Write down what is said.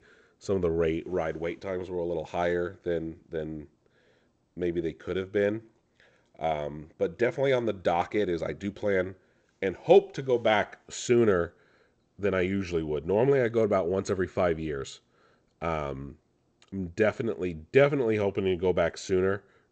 some of the rate, ride wait times were a little higher than than maybe they could have been. Um, but definitely on the docket is I do plan and hope to go back sooner than I usually would. Normally I go about once every five years. Um, I'm definitely definitely hoping to go back sooner